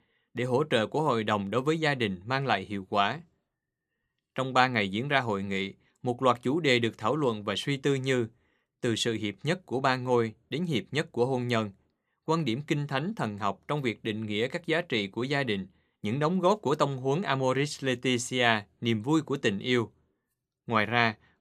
để hỗ trợ của hội đồng đối với gia đình mang lại hiệu quả. Trong ba ngày diễn ra hội nghị, một loạt chủ đề được thảo luận và suy tư như từ sự hiệp nhất của ba ngôi đến hiệp nhất của hôn nhân, quan điểm kinh thánh thần học trong việc định nghĩa các giá trị của gia đình, những đóng góp của tông huấn Amoris Laetitia niềm vui của tình yêu ngoài ra